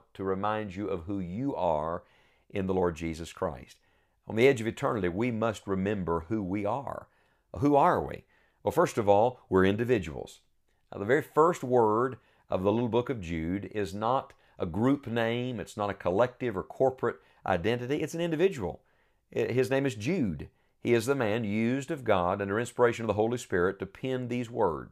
to remind you of who you are in the Lord Jesus Christ. On the edge of eternity, we must remember who we are. Who are we? Well, first of all, we're individuals. Now, the very first word." Of the little book of Jude is not a group name, it's not a collective or corporate identity, it's an individual. His name is Jude. He is the man used of God under inspiration of the Holy Spirit to pen these